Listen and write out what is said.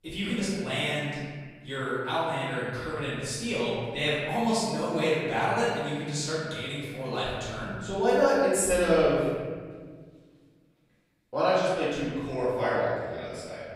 if you can just land. Your Outlander and curve it into steel, they have almost no way to battle it, and you can just start gaining four life a turn. So, why not instead of. Why not just play two core Firewalkers out of the side?